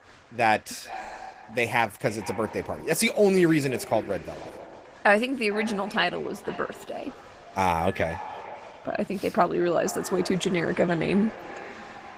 that they have because it's a birthday party. That's the only reason it's called Red Velvet. I think the original title was The Birthday. Ah, uh, okay. But I think they probably realized that's way too generic of a name.